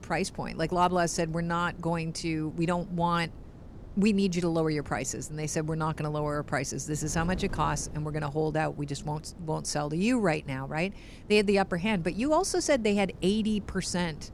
price point. Like Loblaws said, we're not going to, we don't want. We need you to lower your prices, and they said we're not going to lower our prices. This is how much it costs, and we're going to hold out. We just won't won't sell to you right now, right? They had the upper hand, but you also said they had eighty percent